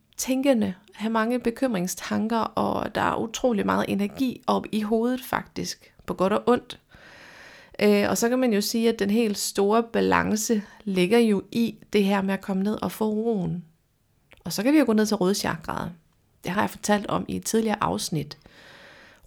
tænkende, har mange bekymringstanker, og der er utrolig meget energi op i hovedet faktisk, på godt og ondt. Øh, og så kan man jo sige, at den helt store balance ligger jo i det her med at komme ned og få roen. Og så kan vi jo gå ned til rødchakraet. Det har jeg fortalt om i et tidligere afsnit.